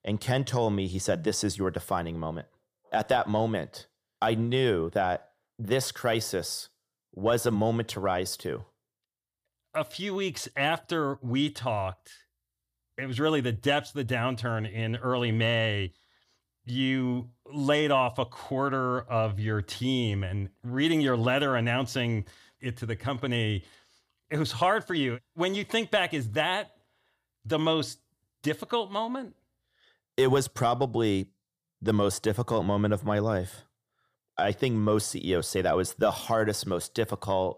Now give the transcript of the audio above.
And Ken told me, he said, This is your defining moment. At that moment, I knew that this crisis was a moment to rise to. A few weeks after we talked, it was really the depths of the downturn in early May. You laid off a quarter of your team, and reading your letter announcing it to the company, it was hard for you. When you think back, is that the most difficult moment? It was probably the most difficult moment of my life. I think most CEOs say that was the hardest, most difficult